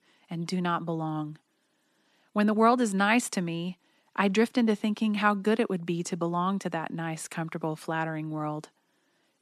and do not belong. When the world is nice to me, I drift into thinking how good it would be to belong to that nice, comfortable, flattering world.